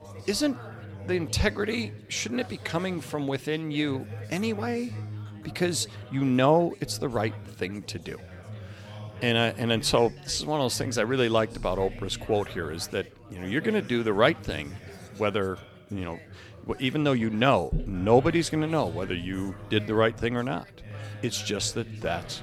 isn't the integrity? Shouldn't it be coming from within you anyway? Because you know it's the right thing to do, and I, and and so this is one of those things I really liked about Oprah's quote here: is that you know you're going to do the right thing whether. You know, even though you know, nobody's going to know whether you did the right thing or not. It's just that that's